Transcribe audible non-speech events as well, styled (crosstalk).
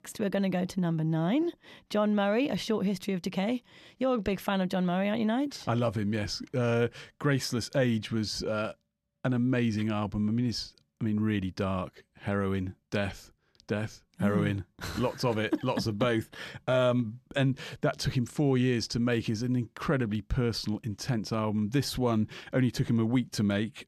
we're going to go to number nine John Murray, A Short History of Decay. You're a big fan of John Murray, aren't you, Nige? I love him, yes. Uh, graceless Age was. Uh an amazing album i mean it's i mean really dark heroin death death heroin mm. lots of it (laughs) lots of both um and that took him 4 years to make is an incredibly personal intense album this one only took him a week to make